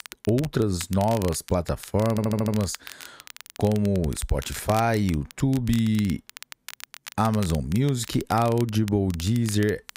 outras novas plataformas como Spotify, YouTube... Amazon Music, Audible, Deezer,